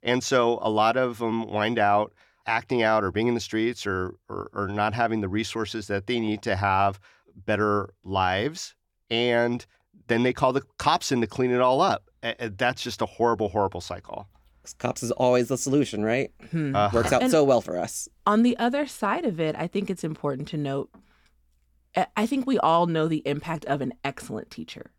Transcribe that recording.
And so a lot of them wind out acting out or being in the streets or, or, or not having the resources that they need to have better lives. And then they call the cops in to clean it all up. That's just a horrible, horrible cycle cops is always the solution right hmm. uh-huh. works out and so well for us on the other side of it i think it's important to note i think we all know the impact of an excellent teacher